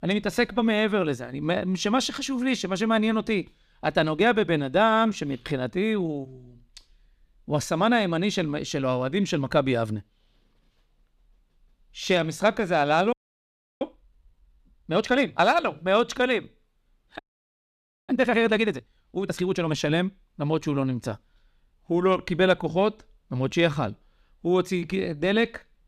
אני מתעסק במעבר לזה. אני, שמה שחשוב לי, שמה שמעניין אותי, אתה נוגע בבן אדם שמבחינתי הוא mm. הוא... הוא הסמן הימני של, של האוהדים של מכבי אבנה. שהמשחק הזה עלה לו מאות שקלים, עלה לו מאות שקלים. אין דרך אחרת להגיד את זה. הוא את השכירות שלו משלם למרות שהוא לא נמצא. הוא לא... קיבל לקוחות למרות שיכל. הוא הוציא דלק